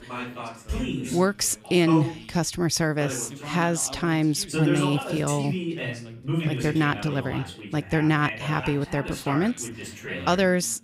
works in customer service has times when they feel like they're not delivering, like they're not happy with their performance. Others